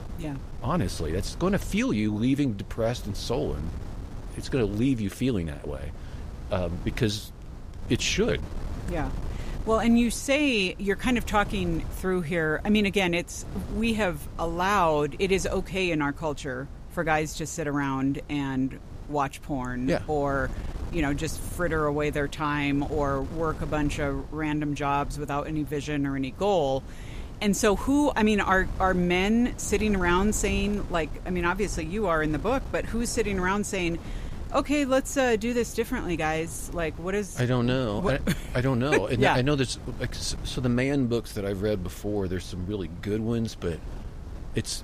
yeah honestly that's going to feel you leaving depressed and sullen it's going to leave you feeling that way um, because it should yeah well, and you say you're kind of talking through here, I mean again, it's we have allowed it is okay in our culture for guys to sit around and watch porn yeah. or you know just fritter away their time or work a bunch of random jobs without any vision or any goal, and so who i mean are are men sitting around saying like I mean obviously you are in the book, but who's sitting around saying Okay, let's uh, do this differently, guys. Like, what is? I don't know. Wh- I, I don't know. And yeah. I know. There's like, so the man books that I've read before, there's some really good ones, but it's